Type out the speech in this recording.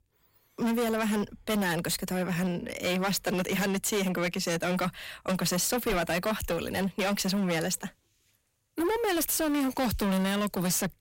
Mä vielä vähän penään, koska toi vähän ei vastannut ihan nyt siihen, kun mä kysyn, että onko, onko se sopiva tai kohtuullinen, niin onko se sun mielestä? No mun mielestä se on ihan kohtuullinen elokuvissa.